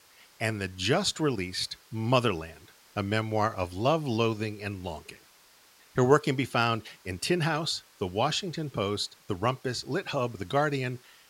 and the just released Motherland, a memoir of love, loathing, and longing. Her work can be found in Tin House, The Washington Post, The Rumpus, Lit Hub, The Guardian.